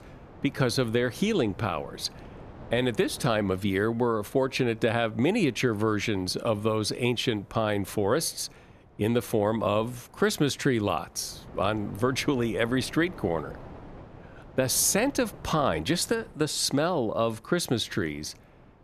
because of their healing powers. And at this time of year, we're fortunate to have miniature versions of those ancient pine forests in the form of Christmas tree lots on virtually every street corner. The scent of pine, just the, the smell of Christmas trees,